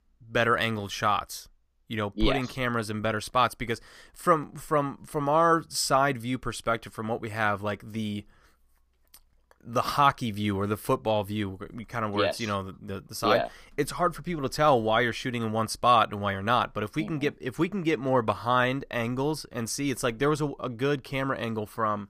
better angled shots. You know, putting yes. cameras in better spots because from from from our side view perspective from what we have, like the the hockey view or the football view, kind of where yes. it's, you know, the, the side. Yeah. It's hard for people to tell why you're shooting in one spot and why you're not. But if we can get if we can get more behind angles and see it's like there was a a good camera angle from